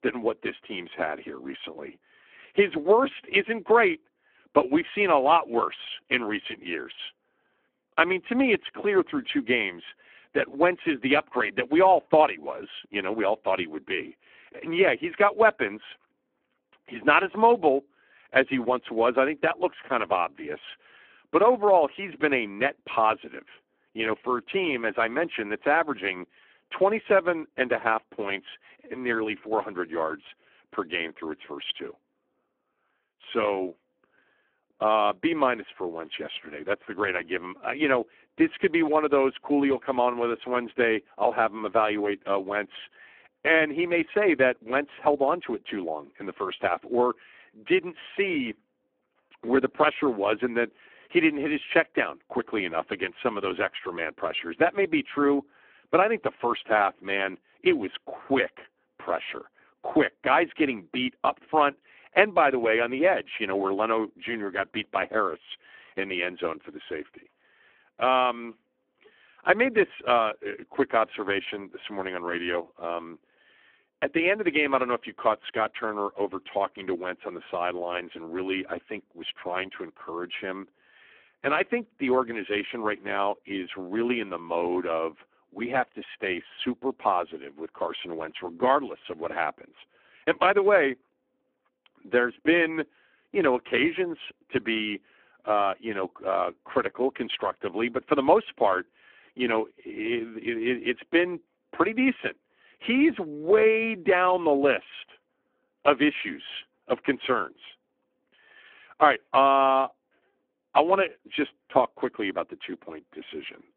than what this team's had here recently. His worst isn't great, but we've seen a lot worse in recent years. I mean, to me it's clear through two games that Wentz is the upgrade that we all thought he was, you know, we all thought he would be. And yeah, he's got weapons. He's not as mobile as he once was. I think that looks kind of obvious. But overall he's been a net positive, you know, for a team, as I mentioned, that's averaging twenty seven and a half points and nearly four hundred yards per game through its first two. So uh, b minus for wentz yesterday that's the grade i give him uh, you know this could be one of those Cooley will come on with us wednesday i'll have him evaluate uh, wentz and he may say that wentz held on to it too long in the first half or didn't see where the pressure was and that he didn't hit his check down quickly enough against some of those extra man pressures that may be true but i think the first half man it was quick pressure quick guys getting beat up front and by the way, on the edge, you know, where Leno Jr. got beat by Harris in the end zone for the safety. Um, I made this uh, quick observation this morning on radio. Um, at the end of the game, I don't know if you caught Scott Turner over talking to Wentz on the sidelines and really, I think, was trying to encourage him. And I think the organization right now is really in the mode of we have to stay super positive with Carson Wentz, regardless of what happens. And by the way, there's been, you know, occasions to be, uh, you know, uh, critical constructively, but for the most part, you know, it, it, it's been pretty decent. He's way down the list of issues of concerns. All right, uh, I want to just talk quickly about the two point decision.